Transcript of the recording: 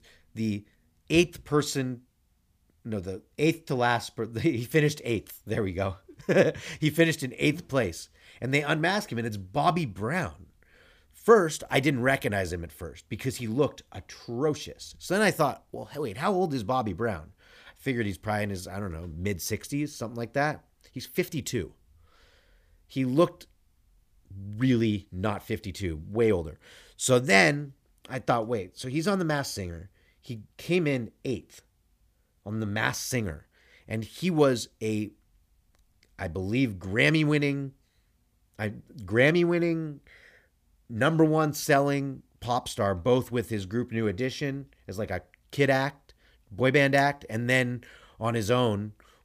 the eighth person. No, the eighth to last, but he finished eighth. There we go. he finished in eighth place and they unmask him, and it's Bobby Brown. First, I didn't recognize him at first because he looked atrocious. So then I thought, well, hey, wait, how old is Bobby Brown? I figured he's probably in his, I don't know, mid 60s, something like that. He's 52. He looked really not 52, way older. So then I thought, wait, so he's on the Mass Singer. He came in eighth on the Mass Singer, and he was a i believe grammy winning I, grammy winning number one selling pop star both with his group new edition as like a kid act boy band act and then on his own